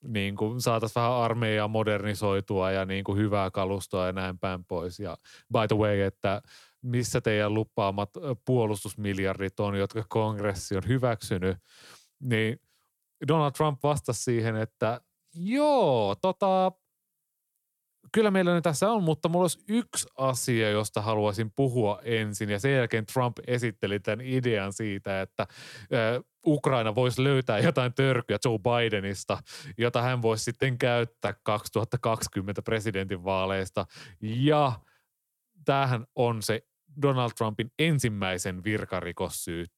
niin saataisiin vähän armeijaa modernisoitua ja niin kuin hyvää kalustoa ja näin päin pois. Ja by the way, että missä teidän lupaamat puolustusmiljardit on, jotka kongressi on hyväksynyt, niin Donald Trump vastasi siihen, että joo, tota, kyllä meillä nyt tässä on, mutta mulla olisi yksi asia, josta haluaisin puhua ensin, ja sen jälkeen Trump esitteli tämän idean siitä, että Ukraina voisi löytää jotain törkyä Joe Bidenista, jota hän voisi sitten käyttää 2020 presidentinvaaleista, ja Tämähän on se Donald Trumpin ensimmäisen